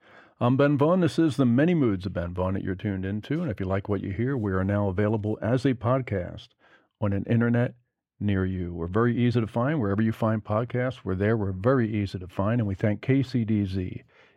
I'm Ben Vaughn. This is the many moods of Ben Vaughn that you're tuned into. And if you like what you hear, we are now available as a podcast on an internet near you we're very easy to find wherever you find podcasts we're there we're very easy to find and we thank kcdz